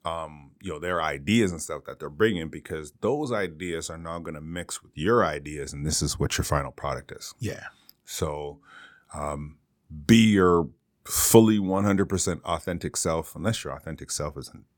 um, you know, their ideas and stuff that they're bringing because those ideas are now going to mix with your ideas, and this is what your final product is. Yeah, so um, be your fully 100% authentic self, unless your authentic self is an,